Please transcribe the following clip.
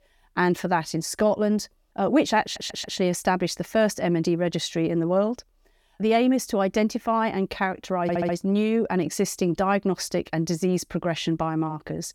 and for that in Scotland, uh, which actually established the first MD registry in the world, the aim is to identify and characterise new and existing diagnostic and disease progression biomarkers.